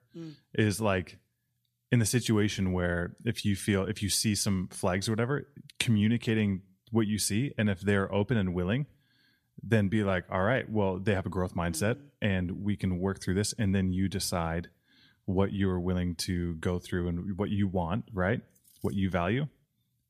is like in the situation where if you feel if you see some flags or whatever communicating what you see and if they're open and willing then be like all right well they have a growth mindset mm-hmm. and we can work through this and then you decide what you're willing to go through and what you want, right? What you value.